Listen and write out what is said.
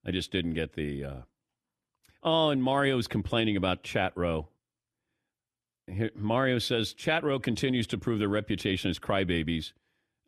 I just didn't get the uh... Oh and Mario's complaining about chat row. Mario says chat row continues to prove their reputation as crybabies.